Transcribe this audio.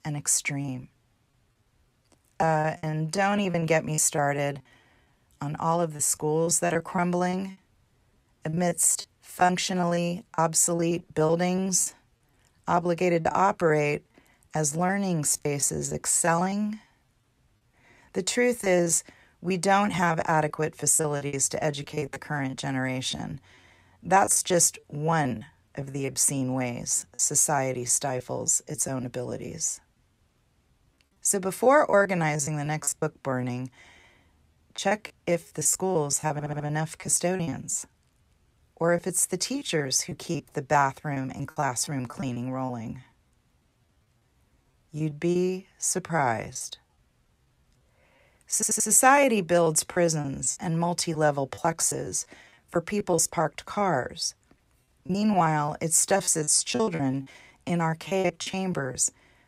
and extreme. Uh, and don't even get me started on all of the schools that are crumbling amidst functionally obsolete buildings, obligated to operate as learning spaces, excelling. The truth is, We don't have adequate facilities to educate the current generation. That's just one of the obscene ways society stifles its own abilities. So, before organizing the next book burning, check if the schools have enough custodians, or if it's the teachers who keep the bathroom and classroom cleaning rolling. You'd be surprised. Society builds prisons and multi-level plexes for people's parked cars. Meanwhile, it stuffs its children in archaic chambers